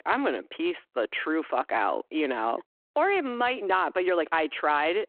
I'm going to piece the true fuck out, you know? Or it might not, but you're like, I tried